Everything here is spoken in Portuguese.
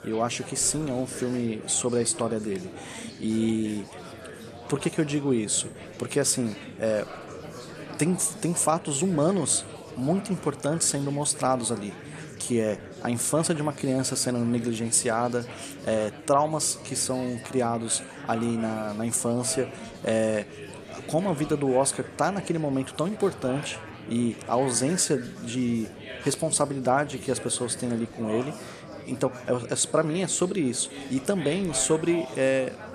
E eu acho que sim, é um filme sobre a história dele. E... Por que, que eu digo isso? Porque, assim, é, tem, tem fatos humanos muito importantes sendo mostrados ali. Que é a infância de uma criança sendo negligenciada. É, traumas que são criados ali na, na infância. É, como a vida do Oscar tá naquele momento tão importante. E a ausência de responsabilidade que as pessoas têm ali com ele. Então, é, é, para mim, é sobre isso. E também sobre... É,